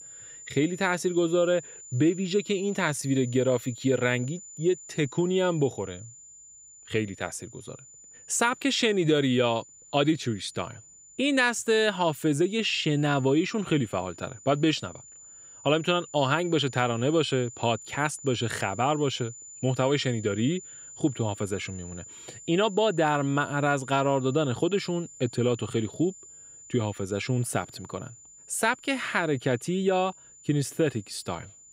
خیلی تأثیر گذاره به ویژه که این تصویر گرافیکی رنگی یه تکونی هم بخوره خیلی تاثیرگذاره. گذاره سبک شنیداری یا آدیتوری ستایل این دست حافظه شنواییشون خیلی فعال تره باید بشنون حالا میتونن آهنگ باشه ترانه باشه پادکست باشه خبر باشه محتوای شنیداری خوب تو حافظهشون میمونه اینا با در معرض قرار دادن خودشون اطلاعاتو خیلی خوب توی حافظشون ثبت میکنن سبک حرکتی یا کینستتیک استایل